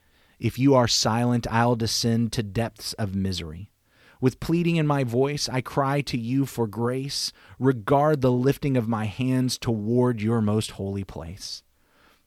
If you are silent, I'll descend to depths of misery. With pleading in my voice, I cry to you for grace. Regard the lifting of my hands toward your most holy place.